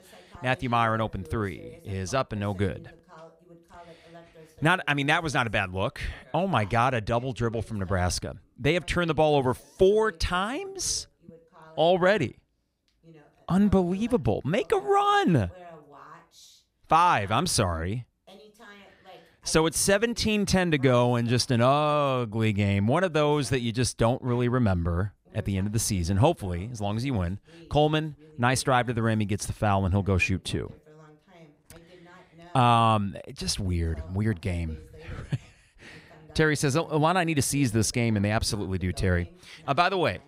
Matthew Meyer in open three is up and no good. Not. I mean that was not a bad look. Oh my god! A double dribble from Nebraska. They have turned the ball over four times already. Unbelievable. Make a run. Five. I'm sorry. So it's 17 10 to go and just an ugly game. One of those that you just don't really remember at the end of the season. Hopefully, as long as you win. Coleman, nice drive to the rim, he gets the foul and he'll go shoot two. Um, just weird. Weird game. Terry says, why El- I need to seize this game, and they absolutely do, Terry. Uh, by the way,